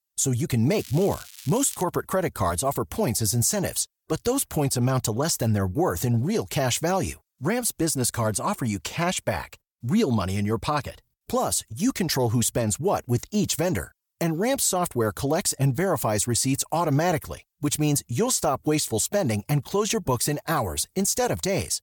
so you can make more most corporate credit cards offer points as incentives but those points amount to less than their worth in real cash value ramp's business cards offer you cash back real money in your pocket plus you control who spends what with each vendor and RAMP software collects and verifies receipts automatically, which means you'll stop wasteful spending and close your books in hours instead of days.